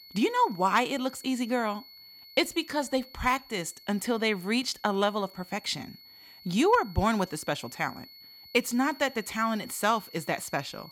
Do you know why it looks easy, girl? It's because they've practiced until they've reached a level of perfection you are born with a special talent It's not that the talent itself is that special